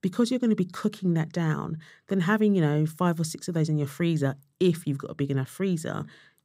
because you're gonna be cooking that down, then having, you know, five or six of those in your freezer, if you've got a big enough freezer,